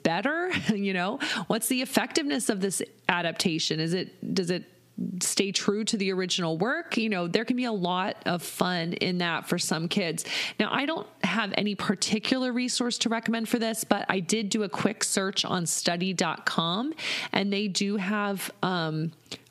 better, you know, what's the effectiveness of this adaptation? Is it does it stay true to the original work? You know, there can be a lot of fun in that for some kids. Now, I don't have any particular resource to recommend for this, but I did do a quick search on study.com and they do have um,